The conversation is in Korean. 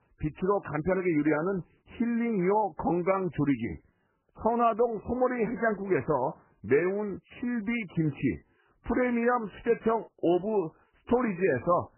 빛으로 간편하게 요리하는 힐링요 건강조리기 선화동 소머리 해장국에서 매운 실비 김치, 프리미엄 수제청 오브 스토리지에서